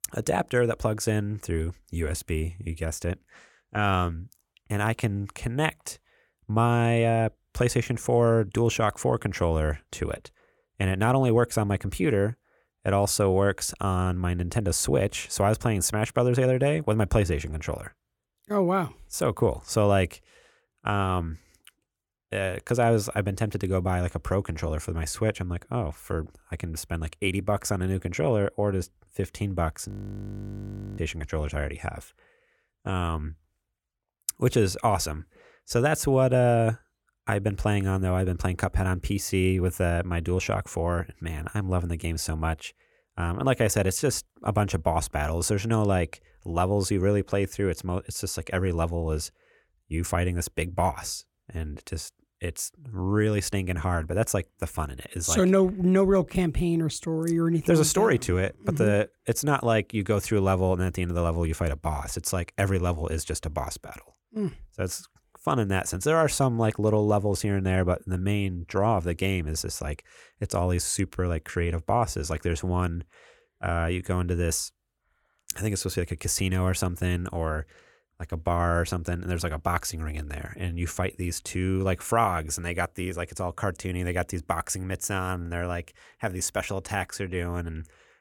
Adapter that plugs in through USB, you guessed it. Um, and I can connect my uh, PlayStation 4 DualShock 4 controller to it. And it not only works on my computer, it also works on my Nintendo Switch. So I was playing Smash Brothers the other day with my PlayStation controller. Oh, wow. So cool. So, like, um, because uh, I was, I've been tempted to go buy like a pro controller for my Switch. I'm like, oh, for I can spend like eighty bucks on a new controller, or just fifteen bucks and PlayStation controllers I already have, um, which is awesome. So that's what uh, I've been playing on. Though I've been playing Cuphead on PC with uh, my DualShock Four. Man, I'm loving the game so much. Um, and like I said, it's just a bunch of boss battles. There's no like levels you really play through. It's mo- it's just like every level is you fighting this big boss and just it's really stinking hard but that's like the fun in it is like, so no no real campaign or story or anything there's like a story that. to it but mm-hmm. the it's not like you go through a level and at the end of the level you fight a boss it's like every level is just a boss battle mm. so it's fun in that sense there are some like little levels here and there but the main draw of the game is this like it's all these super like creative bosses like there's one uh, you go into this i think it's supposed to be like a casino or something or like a bar or something, and there's like a boxing ring in there, and you fight these two like frogs, and they got these like it's all cartoony. They got these boxing mitts on, and they're like have these special attacks they're doing, and